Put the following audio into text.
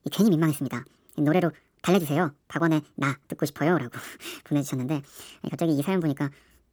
이 괜히 민망했습니다. 이 노래로 달래주세요. 박원의 나 듣고 싶어요. 라고 보내주셨는데, 갑자기 이 사연 보니까